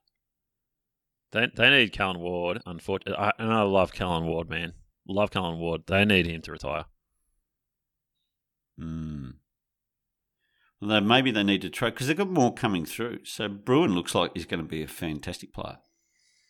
they, they need Callan Ward, unfortunate, And I love Callan Ward, man. Love Callan Ward. They need him to retire. Hmm. Although well, maybe they need to trade because they've got more coming through. So Bruin looks like he's going to be a fantastic player.